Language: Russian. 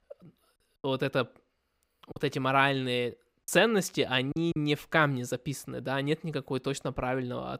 вот это... Вот эти моральные ценности, они не в камне записаны, да, нет никакой точно правильного